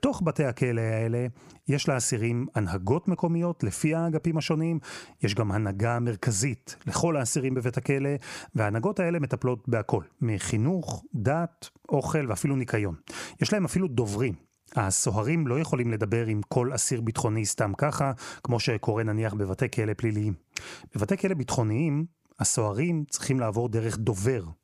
בתי הכלא האלה יש לאסירים הנהגות מקומיות לפי האגפים השונים, יש גם הנהגה מרכזית לכל האסירים בבית הכלא, וההנהגות האלה מטפלות בהכל, מחינוך, דת, אוכל ואפילו ניקיון. יש להם אפילו דוברים. הסוהרים לא יכולים לדבר עם כל אסיר ביטחוני סתם ככה, כמו שקורה נניח בבתי כלא פליליים. בבתי כלא ביטחוניים, הסוהרים צריכים לעבור דרך דובר,